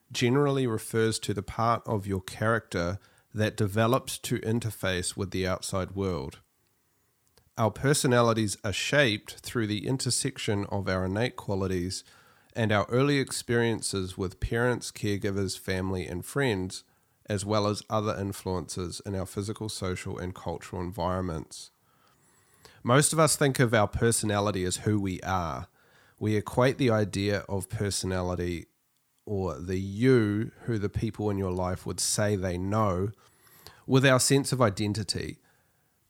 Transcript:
generally refers to the part of your character. That develops to interface with the outside world. Our personalities are shaped through the intersection of our innate qualities and our early experiences with parents, caregivers, family, and friends, as well as other influences in our physical, social, and cultural environments. Most of us think of our personality as who we are. We equate the idea of personality. Or the you, who the people in your life would say they know, with our sense of identity.